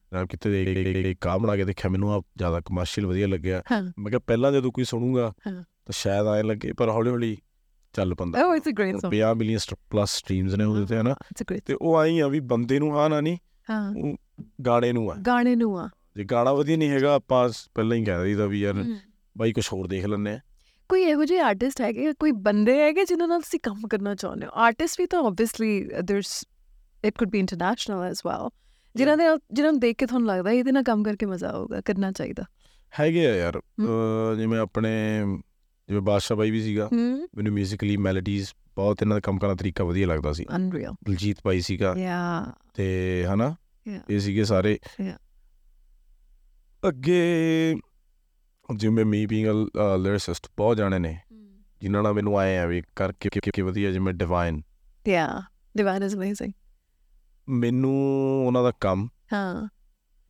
ਕਿਤੇ ਇੱਕ ਕਾਮ ਬਣਾ ਕੇ ਦੇਖਿਆ ਮੈਨੂੰ ਆ ਜਿਆਦਾ ਕਮਰਸ਼ੀਅਲ ਵਧੀਆ ਲੱਗਿਆ ਮੈਂ ਕਿਹਾ ਪਹਿਲਾਂ ਦੇ ਤੂੰ ਕੋਈ ਸੁਣੂਗਾ ਤਾਂ ਸ਼ਾਇਦ ਆਏ ਲੱਗੇ ਪਰ ਹਾਲੀਵੁੱਡੀ ਚੱਲ ਬੰਦਾ ਉਹ ਇਟਸ ਅ ਗ੍ਰੇਟ ਸੋ ਪਿਆ ਬਿਲੀਅਨਸ ਪਲਸ ਸਟ੍ਰੀਮਸ ਨੇ ਉਹਦੇ ਤੇ ਹਨਾ ਤੇ ਉਹ ਆਈਆਂ ਹਾਂ ਗਾਣੇ ਨੂੰ ਆ ਗਾਣੇ ਨੂੰ ਆ ਜੇ ਗਾਣਾ ਵਧੀਆ ਨਹੀਂ ਹੈਗਾ ਆਪਾਂ ਪਹਿਲਾਂ ਹੀ ਕਹਿ ਰਹੇ ਸੀ ਤਾਂ ਵੀ ਯਾਰ ਬਾਈ ਕੁਝ ਹੋਰ ਦੇਖ ਲੰਨੇ ਆ ਕੋਈ ਇਹੋ ਜੇ ਆਰਟਿਸਟ ਹੈ ਕਿ ਕੋਈ ਬੰਦੇ ਹੈ ਕਿ ਜਿਨ੍ਹਾਂ ਨਾਲ ਤੁਸੀਂ ਕੰਮ ਕਰਨਾ ਚਾਹੁੰਦੇ ਹੋ ਆਰਟਿਸਟ ਵੀ ਤਾਂ obviously there it could B international as well ਜਿਨ੍ਹਾਂ ਦੇ ਨਾਲ ਜਿਨ੍ਹਾਂ ਨੂੰ ਦੇਖ ਕੇ ਤੁਹਾਨੂੰ ਲੱਗਦਾ ਇਹਦੇ ਨਾਲ ਕੰਮ ਕਰਕੇ ਮਜ਼ਾ ਆਊਗਾ ਕਰਨਾ ਚਾਹੀਦਾ ਹੈਗੇ ਯਾਰ ਜਿਵੇਂ ਆਪਣੇ ਜਿਹੜੇ ਬਾਦਸ਼ਾਹ ਬਾਈ ਵੀ ਸੀਗਾ ਮੈਨੂੰ 뮤ਜ਼ਿਕਲੀ ਮੈਲੋਡੀਜ਼ ਬਹੁਤ ਇਹਨਾਂ ਦਾ ਕੰਮ ਕਰਨ ਦਾ ਤਰੀਕਾ ਵਧੀਆ ਲੱਗਦਾ ਸੀ ਅਨਰੀਅਲ ਬਲਜੀਤ ਪਾਈ ਸੀਗਾ ਯਾ ਤੇ ਹਨਾ ਇਸੀ ਦੇ ਸਾਰੇ ਯਾ ਅੱਗੇ ਅੰਡੂ ਮੀ ਮੀ ਬੀਇੰਗ ਅ ਲਿਰਿਸਟ ਬਹੁਤ ਜਾਣੇ ਨੇ ਜਿਨ੍ਹਾਂ ਨਾਲ ਮੈਨੂੰ ਆਏ ਆ ਵੇ ਕਰਕੇ ਵਧੀਆ ਜਿਵੇਂ ਡਿਵਾਈਨ ਯਾ ਡਿਵਾਈਨ ਇਜ਼ ਅਮੇজিং ਮੈਨੂੰ ਉਹਨਾਂ ਦਾ ਕੰਮ